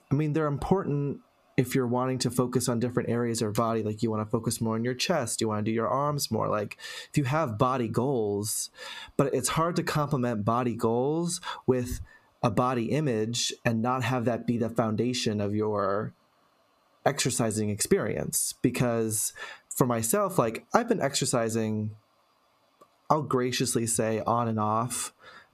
I mean they're important if you're wanting to focus on different areas of your body, like you want to focus more on your chest, you want to do your arms more like if you have body goals, but it's hard to complement body goals with a body image and not have that be the foundation of your Exercising experience because for myself, like I've been exercising, I'll graciously say on and off